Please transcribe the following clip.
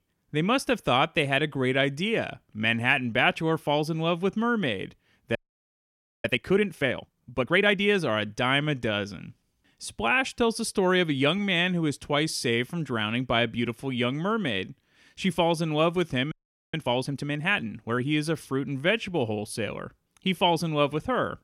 They must have thought they had a great idea Manhattan Bachelor Falls in Love with Mermaid. That they couldn't fail. But great ideas are a dime a dozen. Splash tells the story of a young man who is twice saved from drowning by a beautiful young mermaid. She falls in love with him and follows him to Manhattan, where he is a fruit and vegetable wholesaler. He falls in love with her.